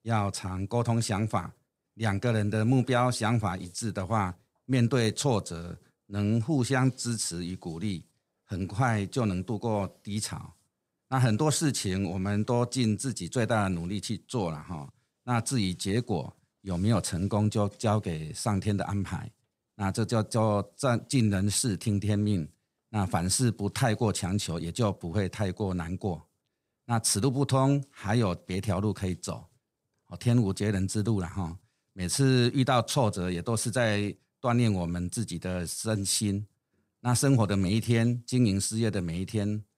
要常沟通想法，两个人的目标想法一致的话，面对挫折能互相支持与鼓励，很快就能度过低潮。那很多事情我们都尽自己最大的努力去做了哈，那至于结果有没有成功，就交给上天的安排。那这叫做尽尽人事听天命。那凡事不太过强求，也就不会太过难过。那此路不通，还有别条路可以走。哦，天无绝人之路了哈！每次遇到挫折，也都是在锻炼我们自己的身心。那生活的每一天，经营事业的每一天